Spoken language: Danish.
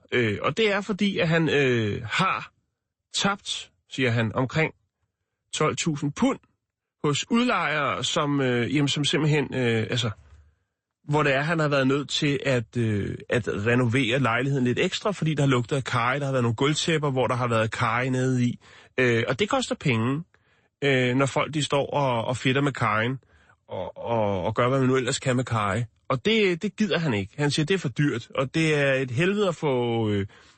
Øh, og det er fordi, at han øh, har tabt, siger han, omkring 12.000 pund hos udlejere, som, øh, jamen, som simpelthen, øh, altså, hvor det er, at han har været nødt til at øh, at renovere lejligheden lidt ekstra, fordi der har lugtet af kage, der har været nogle guldtæpper, hvor der har været kage nede i. Øh, og det koster penge, øh, når folk de står og, og fitter med kagen, og, og, og gør hvad man nu ellers kan med kage. Og det, det gider han ikke. Han siger, at det er for dyrt, og det er et helvede at få,